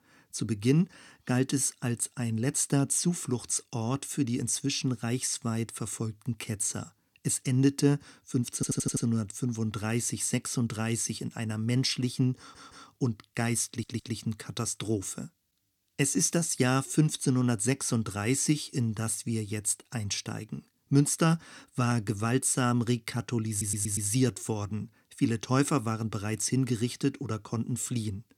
Zu Beginn galt es als ein letzter Zufluchtsort für die inzwischen reichsweit verfolgten Ketzer. Es endete 1535-36 in einer menschlichen und geistlichen Katastrophe. Es ist das Jahr 1536, in das wir jetzt einsteigen. Münster war gewaltsam rekatholisiert worden. Viele Täufer waren bereits hingerichtet oder konnten fliehen.